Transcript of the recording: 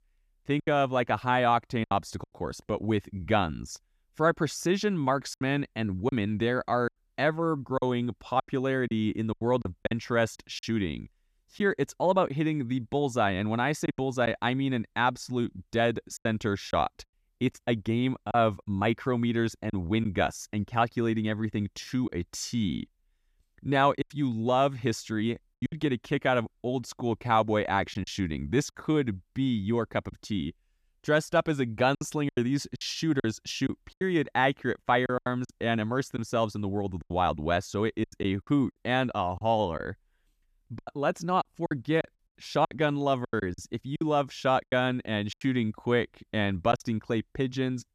Think of like a high octane obstacle course, but with guns. For our precision marksmen and women, there are ever growing popularity in the world of bench rest shooting. Here, it's all about hitting the bullseye, and when I say bullseye, I mean an absolute dead center shot. It's a game of micrometers and wind gusts and calculating everything to a T. Now, if you love history, you'd get a kick out of old school cowboy action shooting. This could be your cup of tea. Dressed up as a gunslinger, these shooters shoot period accurate firearms and immerse themselves in the world of the Wild West, so it is a hoot and a holler. But let's not forget shotgun lovers. If you love shotgun and shooting quick and busting clay pigeons,